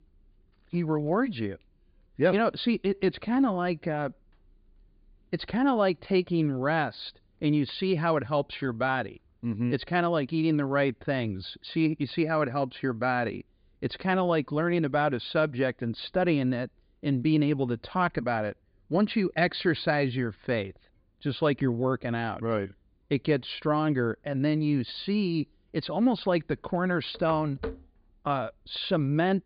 he rewards you. Yeah. You know, see, it, it's kind of like uh it's kind of like taking rest, and you see how it helps your body. Mm-hmm. It's kind of like eating the right things. See, you see how it helps your body. It's kind of like learning about a subject and studying it and being able to talk about it. Once you exercise your faith, just like you're working out, right. it gets stronger. And then you see, it's almost like the cornerstone uh,